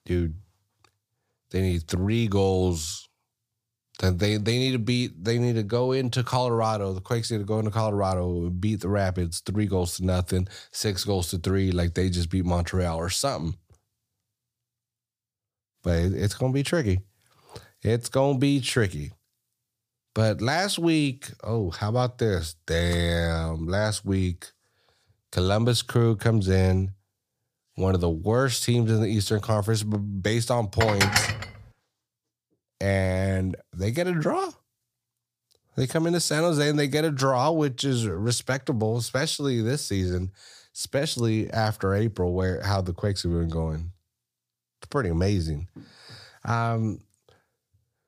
dude, they need three goals. That they, they need to beat, they need to go into Colorado. The Quakes need to go into Colorado and beat the Rapids three goals to nothing, six goals to three, like they just beat Montreal or something. But it's going to be tricky. It's going to be tricky. But last week, oh, how about this? Damn, last week, Columbus Crew comes in, one of the worst teams in the Eastern Conference based on points and they get a draw. They come into San Jose and they get a draw which is respectable especially this season, especially after April where how the quakes have been going. It's pretty amazing. Um,